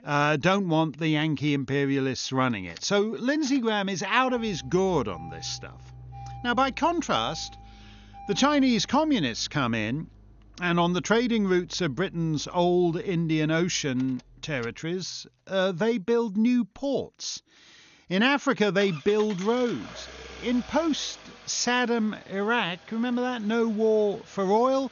don't want the Yankee imperialists running it. So Lindsey Graham is out of his gourd on this stuff. Now, by contrast, the Chinese communists come in and on the trading routes of Britain's old Indian Ocean territories, uh, they build new ports. In Africa, they build roads. In post Saddam Iraq, remember that? No war for oil.